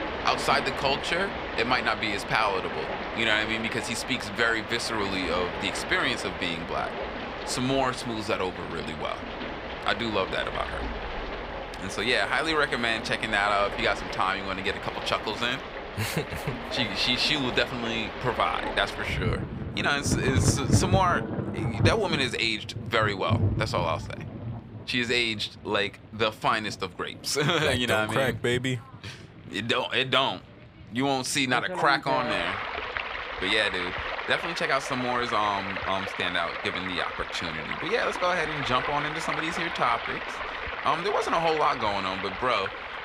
outside the culture, it might not be as palatable. You know what I mean? Because he speaks very viscerally of the experience of being black. Some more smooths that over really well. I do love that about her. And so, yeah, highly recommend checking that out. If you got some time, you want to get a couple chuckles in. she she she will definitely provide, that's for sure. You know, it's, it's some more, that woman is aged very well. That's all I'll say. She is aged like the finest of grapes. That you don't know, don't I mean? crack, baby. It don't. It don't. You won't see not a crack on there. But yeah, dude, definitely check out some more's um um standout given the opportunity. But yeah, let's go ahead and jump on into some of these here topics. Um, there wasn't a whole lot going on, but bro,